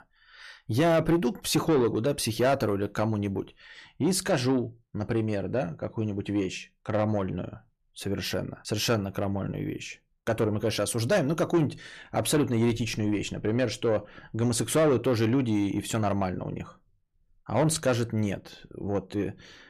Я приду к психологу, да, психиатру или к кому-нибудь и скажу, например, да, какую-нибудь вещь крамольную совершенно, совершенно крамольную вещь, которую мы, конечно, осуждаем, но какую-нибудь абсолютно еретичную вещь, например, что гомосексуалы тоже люди и все нормально у них. А он скажет нет, вот и,